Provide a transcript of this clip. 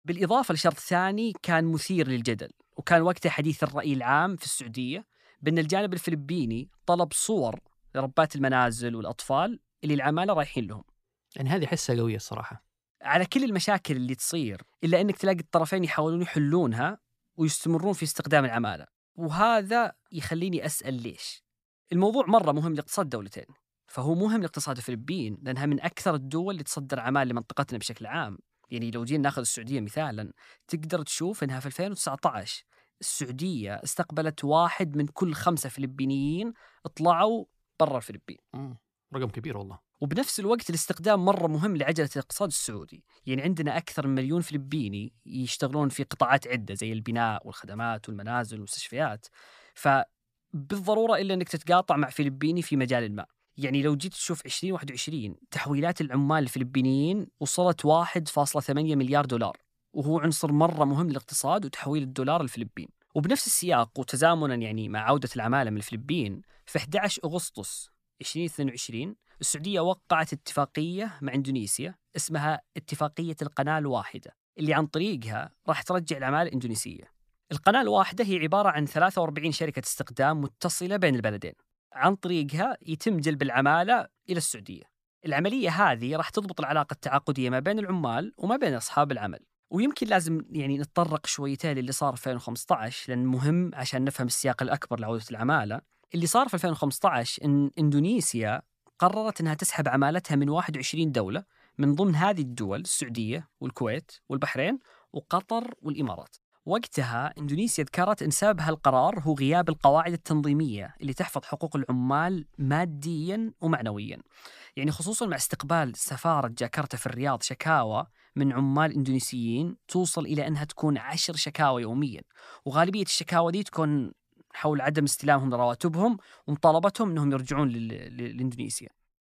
بالاضافه لشرط ثاني كان مثير للجدل، وكان وقتها حديث الراي العام في السعوديه بان الجانب الفلبيني طلب صور لربات المنازل والاطفال اللي العماله رايحين لهم. يعني هذه حسة قويه الصراحه. على كل المشاكل اللي تصير الا انك تلاقي الطرفين يحاولون يحلونها ويستمرون في استخدام العمالة وهذا يخليني أسأل ليش الموضوع مرة مهم لاقتصاد دولتين فهو مهم لاقتصاد الفلبين لأنها من أكثر الدول اللي تصدر عمال لمنطقتنا بشكل عام يعني لو جينا نأخذ السعودية مثالا تقدر تشوف أنها في 2019 السعودية استقبلت واحد من كل خمسة فلبينيين طلعوا برا الفلبين رقم كبير والله وبنفس الوقت الاستخدام مرة مهم لعجلة الاقتصاد السعودي يعني عندنا أكثر من مليون فلبيني يشتغلون في قطاعات عدة زي البناء والخدمات والمنازل والمستشفيات فبالضرورة إلا أنك تتقاطع مع فلبيني في مجال الماء يعني لو جيت تشوف 2021 تحويلات العمال الفلبينيين وصلت 1.8 مليار دولار وهو عنصر مرة مهم للاقتصاد وتحويل الدولار الفلبين وبنفس السياق وتزامنا يعني مع عودة العمالة من الفلبين في 11 أغسطس 2022 السعوديه وقعت اتفاقيه مع اندونيسيا اسمها اتفاقيه القناه الواحده اللي عن طريقها راح ترجع العماله الاندونيسيه. القناه الواحده هي عباره عن 43 شركه استقدام متصله بين البلدين. عن طريقها يتم جلب العماله الى السعوديه. العمليه هذه راح تضبط العلاقه التعاقديه ما بين العمال وما بين اصحاب العمل. ويمكن لازم يعني نتطرق شويتين للي صار في 2015 لان مهم عشان نفهم السياق الاكبر لعوده العماله. اللي صار في 2015 ان اندونيسيا قررت انها تسحب عمالتها من 21 دوله من ضمن هذه الدول السعوديه والكويت والبحرين وقطر والامارات وقتها اندونيسيا ذكرت ان سبب هالقرار هو غياب القواعد التنظيميه اللي تحفظ حقوق العمال ماديا ومعنويا يعني خصوصا مع استقبال سفاره جاكرتا في الرياض شكاوى من عمال اندونيسيين توصل الى انها تكون 10 شكاوى يوميا وغالبيه الشكاوى دي تكون حول عدم استلامهم رواتبهم ومطالبتهم انهم يرجعون لل... لاندونيسيا.